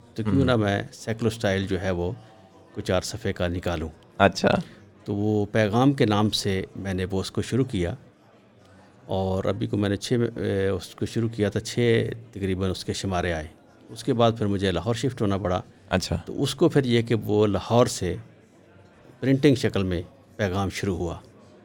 تو کیوں نہ میں سیکلو سٹائل جو ہے وہ کچھ آر صفحے کا نکالوں اچھا تو وہ پیغام کے نام سے میں نے وہ اس کو شروع کیا اور ابھی کو میں نے چھ اس کو شروع کیا تھا چھ تقریباً اس کے شمارے آئے اس کے بعد پھر مجھے لاہور شفٹ ہونا پڑا اچھا تو اس کو پھر یہ کہ وہ لاہور سے پرنٹنگ شکل میں پیغام شروع ہوا